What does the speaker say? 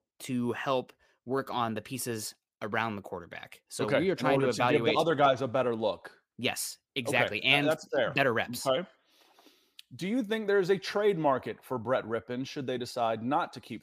to help work on the pieces around the quarterback. So you're okay. trying to, to evaluate to give the other guys a better look, yes, exactly, okay. and That's there. better reps. Okay do you think there is a trade market for brett rippon should they decide not to keep